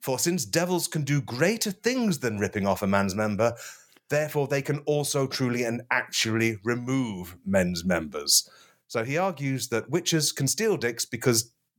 for since devils can do greater things than ripping off a man's member therefore they can also truly and actually remove men's members so he argues that witches can steal dicks because